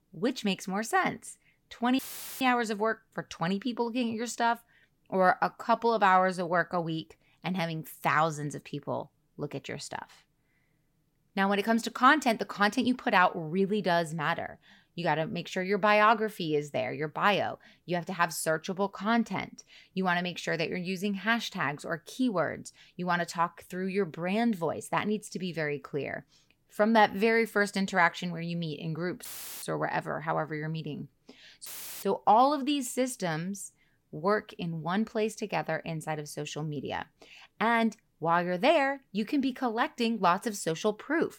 which makes more sense. 20 hours of work for 20 people looking at your stuff, or a couple of hours of work a week and having thousands of people look at your stuff. Now, when it comes to content, the content you put out really does matter you got to make sure your biography is there your bio you have to have searchable content you want to make sure that you're using hashtags or keywords you want to talk through your brand voice that needs to be very clear from that very first interaction where you meet in groups or wherever however you're meeting so all of these systems work in one place together inside of social media and while you're there, you can be collecting lots of social proof